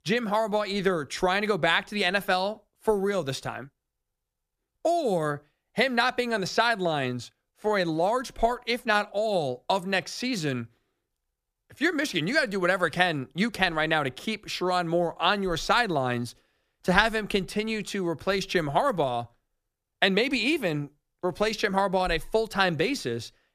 Jim Harbaugh either trying to go back to the NFL for real this time. Or him not being on the sidelines for a large part, if not all, of next season, if you're Michigan, you gotta do whatever can you can right now to keep Sharon Moore on your sidelines to have him continue to replace Jim Harbaugh and maybe even replace Jim Harbaugh on a full-time basis